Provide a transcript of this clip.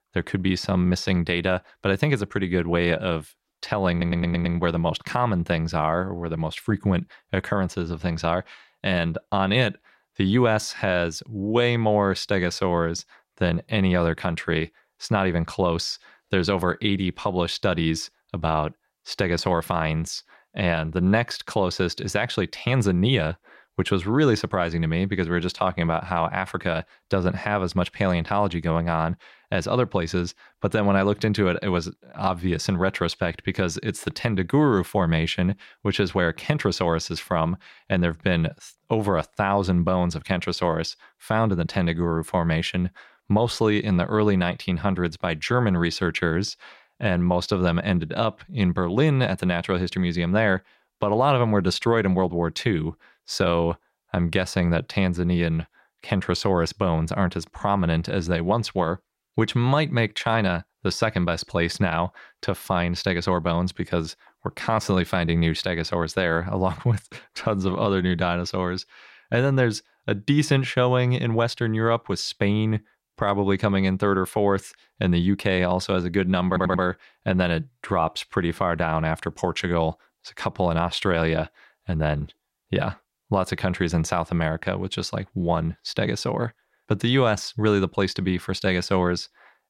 there could be some missing data but i think it's a pretty good way of telling where the most common things are or where the most frequent occurrences of things are and on it the us has way more stegosaurs than any other country it's not even close there's over 80 published studies about stegosaur finds and the next closest is actually tanzania which was really surprising to me because we were just talking about how africa doesn't have as much paleontology going on as other places but then when i looked into it it was obvious in retrospect because it's the tendaguru formation which is where kentrosaurus is from and there have been th- over a thousand bones of kentrosaurus found in the tendaguru formation mostly in the early 1900s by german researchers and most of them ended up in berlin at the natural history museum there but a lot of them were destroyed in world war ii so, I'm guessing that Tanzanian Kentrosaurus bones aren't as prominent as they once were, which might make China the second best place now to find stegosaur bones because we're constantly finding new stegosaurs there along with tons of other new dinosaurs. And then there's a decent showing in Western Europe with Spain probably coming in third or fourth, and the UK also has a good number. And then it drops pretty far down after Portugal. There's a couple in Australia, and then, yeah. Lots of countries in South America with just like one stegosaur. But the US really the place to be for stegosaurs,